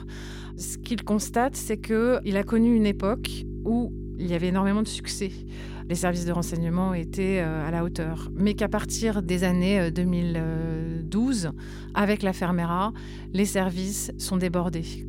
Ce qu'il constate, c'est que il a connu une époque où il y avait énormément de succès. Les services de renseignement étaient à la hauteur. Mais qu'à partir des années 2012, avec la Fermera, les services sont débordés.